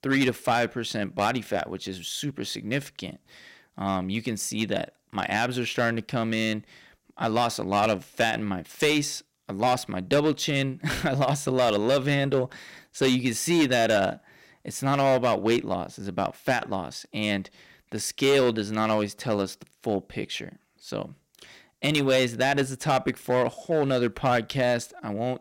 three to 5% body fat, which is super significant. Um, you can see that my abs are starting to come in. I lost a lot of fat in my face. I lost my double chin. I lost a lot of love handle. So you can see that uh, it's not all about weight loss, it's about fat loss. And the scale does not always tell us the full picture. So anyways, that is the topic for a whole nother podcast. I won't